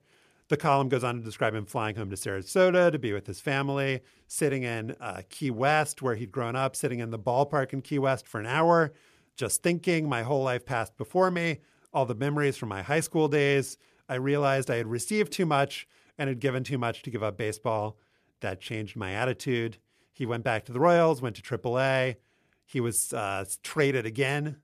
The column goes on to describe him flying home to Sarasota to be with his family, sitting in uh, Key West where he'd grown up, sitting in the ballpark in Key West for an hour, just thinking my whole life passed before me, all the memories from my high school days. I realized I had received too much and had given too much to give up baseball. That changed my attitude. He went back to the Royals, went to AAA. He was uh, traded again